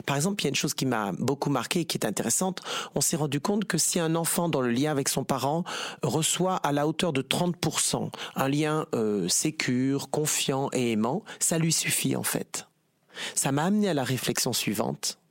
Par exemple, il y a une chose qui m'a beaucoup marquée et qui est intéressante. On s'est rendu compte que si un enfant, dans le lien avec son parent, reçoit à la hauteur de 30 un lien euh, sécure, confiant et aimant, ça lui suffit en fait. Ça m'a amené à la réflexion suivante